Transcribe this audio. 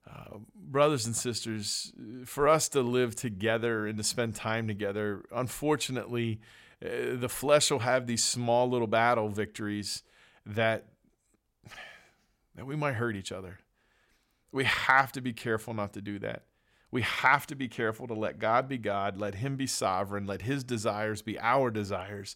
Uh, brothers and sisters for us to live together and to spend time together unfortunately uh, the flesh will have these small little battle victories that that we might hurt each other we have to be careful not to do that we have to be careful to let god be god let him be sovereign let his desires be our desires